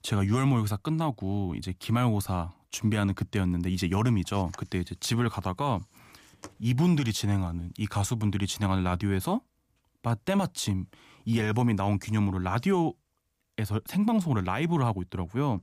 제가 6월 모의고사 끝나고 이제 기말고사 준비하는 그때였는데 이제 여름이죠. 그때 이제 집을 가다가 이분들이 진행하는 이 가수분들이 진행하는 라디오에서 바때마침이 앨범이 나온 기념으로 라디오에서 생방송으로 라이브를 하고 있더라고요.